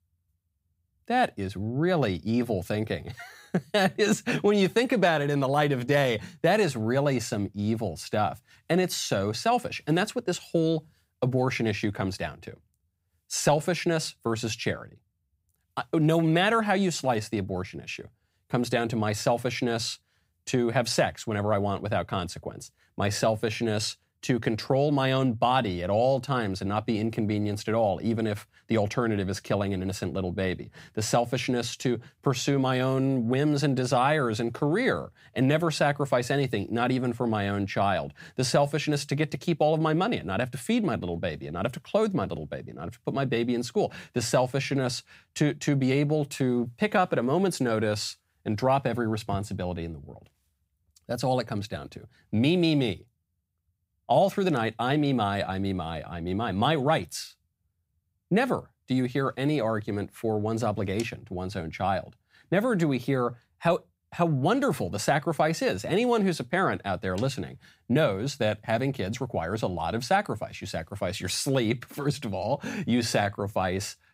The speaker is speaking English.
that is really evil thinking. that is when you think about it in the light of day, that is really some evil stuff. And it's so selfish. And that's what this whole abortion issue comes down to. Selfishness versus charity. I, no matter how you slice the abortion issue, it comes down to my selfishness to have sex whenever I want without consequence. My selfishness to control my own body at all times and not be inconvenienced at all even if the alternative is killing an innocent little baby the selfishness to pursue my own whims and desires and career and never sacrifice anything not even for my own child the selfishness to get to keep all of my money and not have to feed my little baby and not have to clothe my little baby and not have to put my baby in school the selfishness to, to be able to pick up at a moment's notice and drop every responsibility in the world that's all it comes down to me me me all through the night, I me my, I me my, I me my, my rights. Never do you hear any argument for one's obligation to one's own child. Never do we hear how, how wonderful the sacrifice is. Anyone who's a parent out there listening knows that having kids requires a lot of sacrifice. You sacrifice your sleep, first of all. You sacrifice